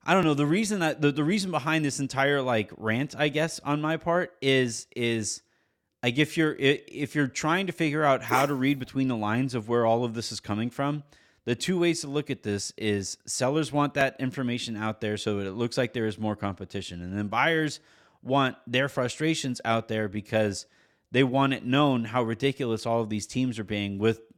I don't know the reason that the, the reason behind this entire like rant, I guess, on my part is is like if you're if you're trying to figure out how to read between the lines of where all of this is coming from, the two ways to look at this is sellers want that information out there so that it looks like there is more competition, and then buyers want their frustrations out there because they want it known how ridiculous all of these teams are being with